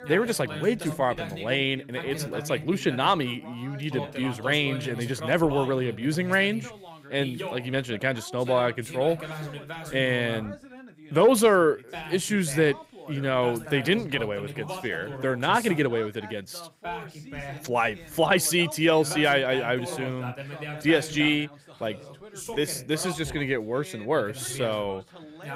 they were just like way too far up in the lane. And it's it's like Lucianami, you need to abuse range, and they just never were really abusing range. And like you mentioned, it kind of just snowballed out of control. And those are issues that you know they didn't get away with against fear. They're not gonna get away with it against Fly, fly, C, TLC. I, I, I, would assume, DSG. Like, this, this is just gonna get worse and worse. So,